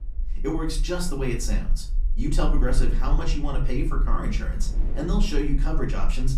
It works just the way it sounds. You tell Progressive how much you want to pay for car insurance, and they'll show you coverage options